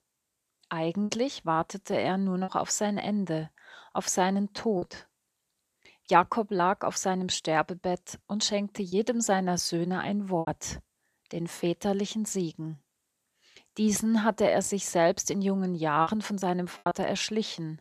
Eigentlich wartete er nur noch auf sein Ende, auf seinen Tod. Jakob lag auf seinem Sterbebett und schenkte jedem seiner Söhne ein Wort, den väterlichen Siegen. Diesen hatte er sich selbst in jungen Jahren von seinem Vater erschlichen.